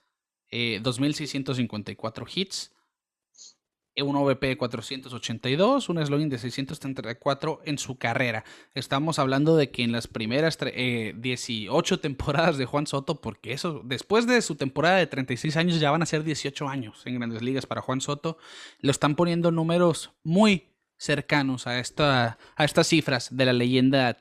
2654 hits. Un OVP de 482, un Slogan de 634 en su carrera. Estamos hablando de que en las primeras eh, 18 temporadas de Juan Soto, porque eso, después de su temporada de 36 años, ya van a ser 18 años en Grandes Ligas para Juan Soto. Lo están poniendo números muy cercanos a, esta, a estas cifras de la leyenda